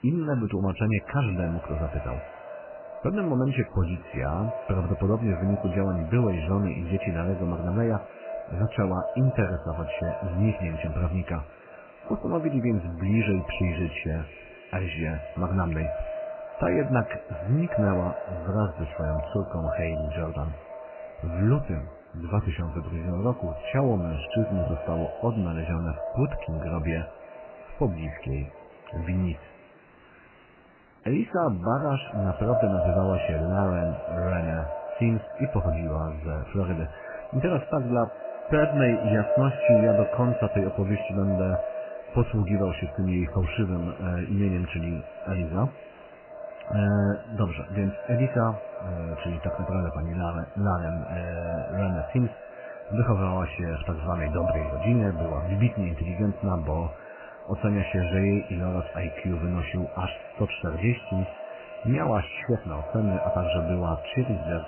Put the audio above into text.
inne wytłumaczenie każdemu, kto zapytał. W pewnym momencie policja, prawdopodobnie w wyniku działań byłej żony i dzieci Darego Magnamnaja, zaczęła interesować się zniknięciem prawnika. Postanowili więc bliżej przyjrzeć się Elzie Magnamnej. Ta jednak zniknęła wraz ze swoją córką Hayley Jordan. W lutym. 2002 roku ciało mężczyzny zostało odnalezione w płytkim grobie w pobliskiej winnicy. Elisa Barasz naprawdę nazywała się Laren Rene Sims i pochodziła ze Florydy. I teraz, tak, dla pewnej jasności, ja do końca tej opowieści będę posługiwał się tym jej fałszywym imieniem, czyli Elisa. Eee, dobrze, więc Elisa. Czyli tak naprawdę pani Laren, Laren e, Rene Sims wychowywała się w tak zwanej dobrej rodzinie, była wybitnie inteligentna, bo ocenia się, że jej iloraz IQ wynosił aż 140, miała świetne oceny, a także była